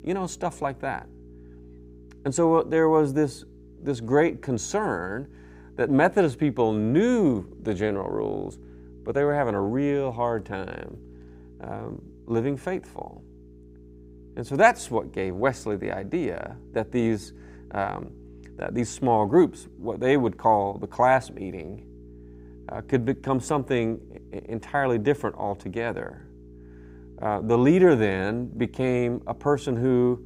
you know stuff like that and so there was this this great concern that methodist people knew the general rules but they were having a real hard time um, living faithful and so that's what gave wesley the idea that these, um, that these small groups what they would call the class meeting uh, could become something entirely different altogether uh, the leader then became a person who